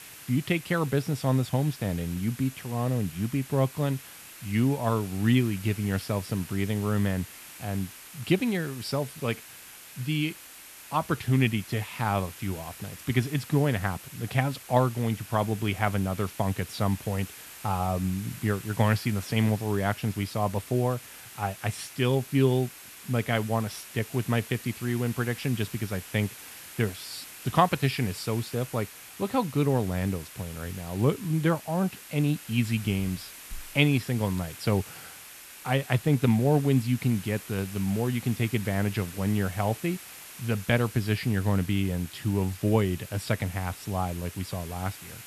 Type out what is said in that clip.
if you take care of business on this homestand and you beat toronto and you beat brooklyn you are really giving yourself some breathing room and and giving yourself like the Opportunity to have a few off nights because it's going to happen. The Cavs are going to probably have another funk at some point. Um, you're you're going to see the same overreactions we saw before. I, I still feel like I want to stick with my 53 win prediction just because I think there's the competition is so stiff. Like look how good Orlando's playing right now. Look, there aren't any easy games any single night. So I I think the more wins you can get, the the more you can take advantage of when you're healthy. The better position you're going to be in to avoid a second half slide like we saw last year,